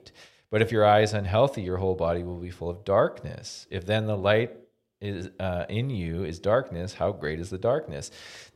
But if your eyes are unhealthy, your whole body will be full of darkness. If then the light is, uh, in you is darkness, how great is the darkness?